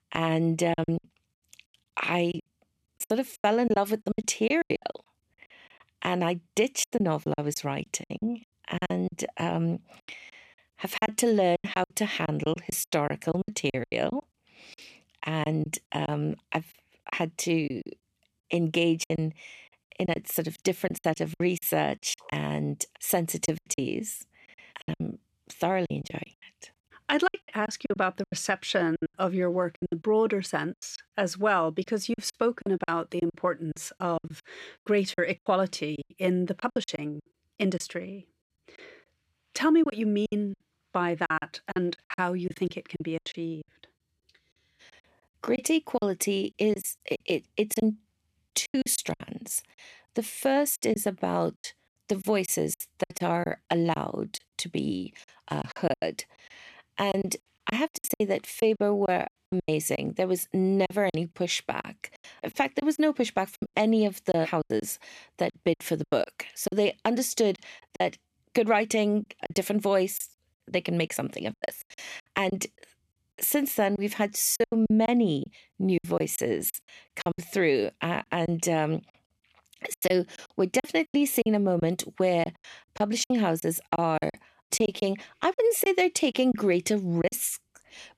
And um, I sort of fell in love with the material. And I ditched the novel I was writing and um, have had to learn how to handle historical material. And um, I've had to engage in, in a sort of different set of research and sensitivities. And I'm thoroughly enjoying it i'd like to ask you about the reception of your work in the broader sense as well because you've spoken about the importance of greater equality in the publishing industry tell me what you mean by that and how you think it can be achieved greater equality is it, it, it's in two strands the first is about the voices that are allowed to be uh, heard. And I have to say that Faber were amazing. There was never any pushback. In fact, there was no pushback from any of the houses that bid for the book. So they understood that good writing, a different voice, they can make something of this. And since then, we've had so many new voices come through. Uh, and um, so we're definitely seeing a moment where publishing houses are taking I wouldn't say they're taking greater risk